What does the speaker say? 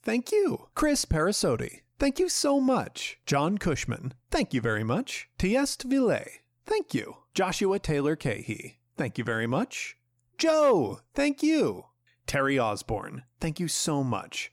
thank you. chris Parasotti, thank you so much. john cushman, thank you very much. Tieste vilay, thank you. joshua taylor-cahy, thank you very much. joe, thank you. terry osborne, thank you so much.